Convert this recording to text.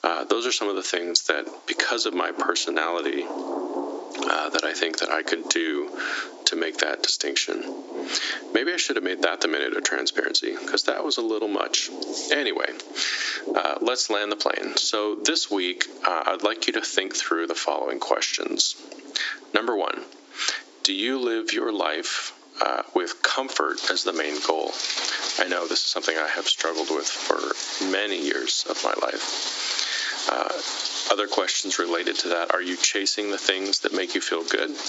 uh, those are some of the things that because of my personality uh, that i think that i could do to make that distinction maybe i should have made that the minute of transparency because that was a little much anyway uh, let's land the plane. So, this week, uh, I'd like you to think through the following questions. Number one, do you live your life uh, with comfort as the main goal? I know this is something I have struggled with for many years of my life. Uh, other questions related to that are you chasing the things that make you feel good?